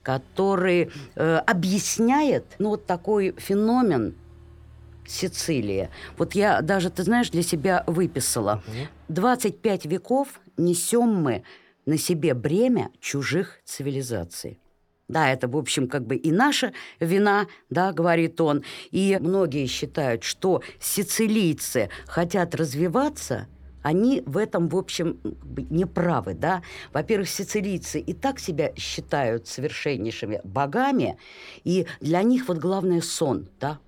который э, объясняет, ну, вот такой феномен Сицилии. Вот я даже, ты знаешь, для себя выписала: 25 веков несем мы на себе бремя чужих цивилизаций. Да, это, в общем, как бы и наша вина, да, говорит он. И многие считают, что сицилийцы хотят развиваться, они в этом, в общем, не правы, да? Во-первых, сицилийцы и так себя считают совершеннейшими богами, и для них вот главное сон, да,